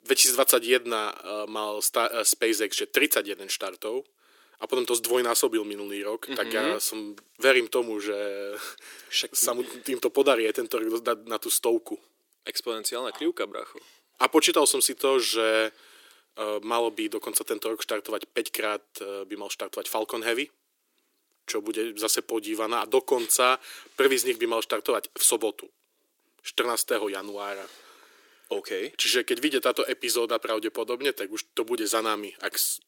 2021 mal SpaceX, že 31 štartov a potom to zdvojnásobil minulý rok, mm-hmm. tak ja som verím tomu, že však sa mu týmto podarí aj tento rok na tú stovku. Exponenciálna a. krivka, brachu. A počítal som si to, že malo by dokonca tento rok štartovať 5 krát by mal štartovať Falcon Heavy, čo bude zase podívaná a dokonca prvý z nich by mal štartovať v sobotu, 14. januára. Okay. Čiže keď vyjde táto epizóda pravdepodobne, tak už to bude za nami, ak